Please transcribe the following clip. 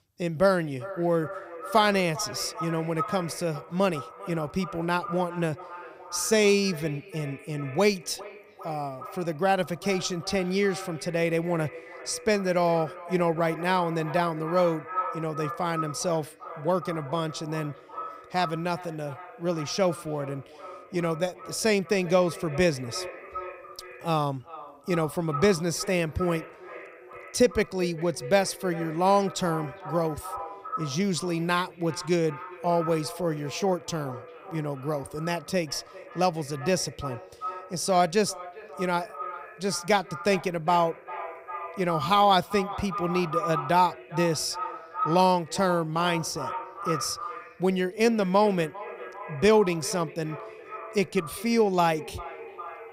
and burn you. Or finances. You know, when it comes to money, you know, people not wanting to save and and and wait uh, for the gratification ten years from today. They want to spend it all. You know, right now, and then down the road, you know, they find themselves working a bunch and then having nothing to Really show for it. And, you know, that the same thing goes for business. Um, you know, from a business standpoint, typically what's best for your long term growth is usually not what's good always for your short term, you know, growth. And that takes levels of discipline. And so I just, you know, I just got to thinking about, you know, how I think people need to adopt this long term mindset. It's when you're in the moment building something it could feel like